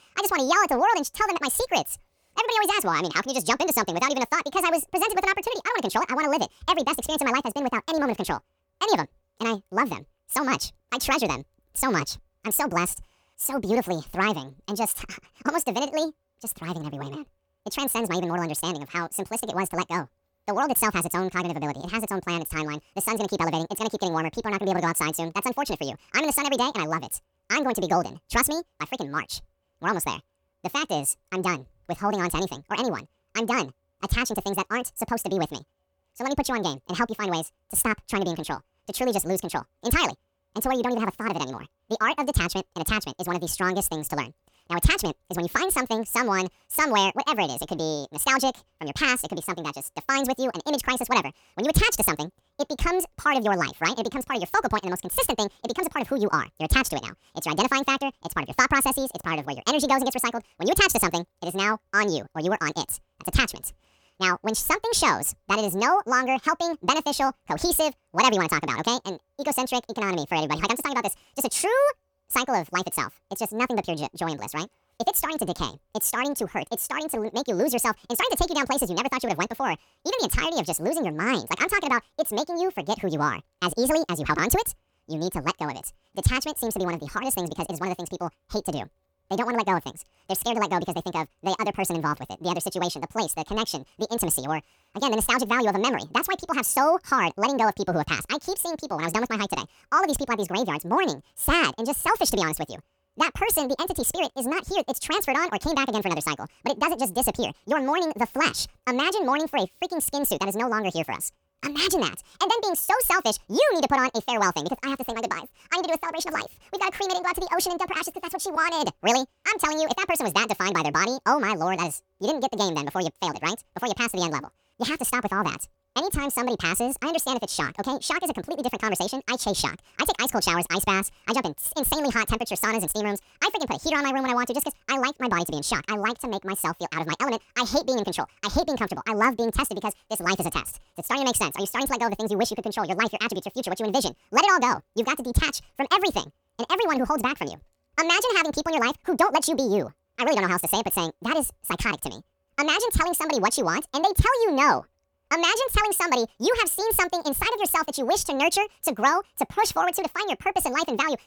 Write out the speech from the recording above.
I just want to yell at the world and tell them my secrets. Everybody always asks, well, I mean, how can you just jump into something without even a thought because I was presented with an opportunity? I don't want to control it. I want to live it. Every best experience in my life has been without any moment of control. Any of them. And I love them so much. I treasure them so much. I'm so blessed, so beautifully thriving, and just almost divinely just thriving in every way, man. It transcends my even mortal understanding of how simplistic it was to let go. The world itself has its own cognitive ability. It has its own plan, its timeline. The sun's gonna keep elevating. It's gonna keep getting warmer. People are not gonna be able to go outside soon. That's unfortunate for you. I'm in the sun every day and I love it. I'm going to be golden. Trust me, by freaking March, we're almost there. The fact is, I'm done with holding on to anything or anyone. I'm done attaching to things that aren't supposed to be with me. So let me put you on game and help you find ways. To stop trying to be in control, to truly just lose control entirely, and to where you don't even have a thought of it anymore. The art of detachment and attachment is one of the strongest things to learn. Now, attachment is when you find something, someone, somewhere, whatever it is. It could be nostalgic from your past, it could be something that just defines with you, an image crisis, whatever. When you attach to something, it becomes part of your life right and it becomes part of your focal point and the most consistent thing it becomes a part of who you are you're attached to it now it's your identifying factor it's part of your thought processes it's part of where your energy goes and gets recycled when you attach to something it is now on you or you were on it that's attachment now when something shows that it is no longer helping beneficial cohesive whatever you want to talk about okay and ecocentric economy for everybody. Like I'm just talking about this just a true cycle of life itself. It's just nothing but pure jo- joy and bliss, right? If it's starting to decay, it's starting to hurt, it's starting to l- make you lose yourself and starting to take you down places you never thought you would have went before, even the entirety of just losing your mind. Like I'm talking about it's making you forget who you are as easily as you held on to it. You need to let go of it. Detachment seems to be one of the hardest things because it is one of the things people hate to do. They don't want to let go of things. They're scared to let go because they think of the other person involved with it, the other situation, the place, the connection, the intimacy, or again, the nostalgic value of a memory. That's why people have so hard letting go of people who have passed. I keep seeing people when I was done with my hike today, all of these people at these graveyards, mourning, sad, and just selfish, to be honest with you. That person, the entity spirit is not here. It's transferred on or came back again for another cycle, but it doesn't just disappear. You're mourning the flesh. Imagine mourning for a freaking skin suit that is no longer here for us. Imagine that. And then being so selfish, you need to put on a farewell thing because I have to say my goodbyes. I need to do a celebration of life. We've got to cremate it and go out to the ocean and dump her ashes because that's what she wanted. Really? I'm telling you, if that person was that defined by their body, oh my lord, that is, you didn't get the game then before you failed it, right? Before you passed to the end level. You have to stop with all that. Anytime somebody passes, I understand if it's shock, okay? Shock is a completely different conversation. I chase shock. I take ice cold showers, ice baths. I jump in t- insanely hot temperature saunas and steam rooms. I freaking put a heater on my room when I want to just cuz I like my body to be in shock. I like to make myself feel out of my element. I hate being in control. I hate being comfortable. I love being tested because this life is a test. Is it starting to make sense? Are you starting to let go of the things you wish you could control? Your life, your attributes, your future, what you envision. Let it all go. You've got to detach from everything and everyone who holds back from you. Imagine having people in your life who don't let you be you. I really don't know how else to say it, but saying that is psychotic to me. Imagine telling somebody what you want and they tell you no. Imagine telling somebody you have seen something inside of yourself that you wish to nurture, to grow, to push forward to, to find your purpose in life and value,